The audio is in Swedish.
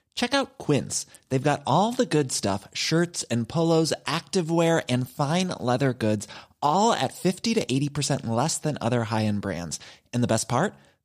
Check out Quince. They've got all the good stuff, shirts and polos, activewear, and fine leather goods, all at 50 to 80% less than other high-end brands. And the best part?